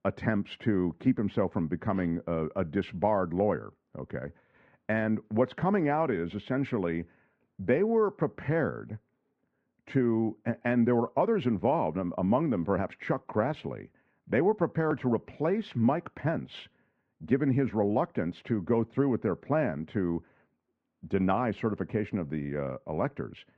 attempts to keep himself from becoming a, a disbarred lawyer. Okay. And what's coming out is essentially they were prepared. To, and there were others involved, among them perhaps Chuck Grassley. They were prepared to replace Mike Pence, given his reluctance to go through with their plan to deny certification of the uh, electors.